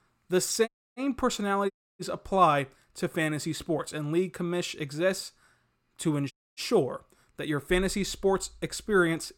the same personalities apply to fantasy sports and league commish exists to ensure that your fantasy sports experience